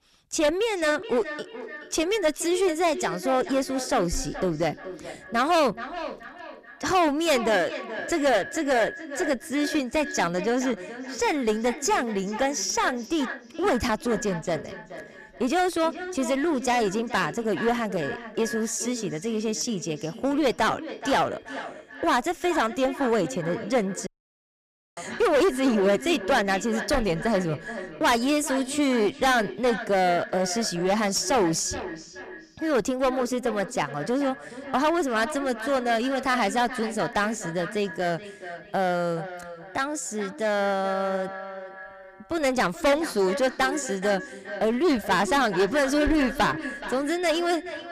前面呢，我前面的资讯在讲说耶稣受洗，对不对？然后后面的这个、这个、这个资讯在讲的就是圣灵的降临跟上帝为他做见证。诶，也就是说，其实陆家已经把这个约翰给耶稣施洗的这一些细节给忽略到掉了。哇，这非常颠覆我以前的认知？因为我一直以为这一段呢、啊，其实重点在什么？话耶稣去让那个呃施洗约翰受洗，因为我听过牧师这么讲哦，就是说哦他为什么要这么做呢？因为他还是要遵守当时的这个呃当时的不能讲风俗，就当时的呃律法上也不能说律法，总之呢，因为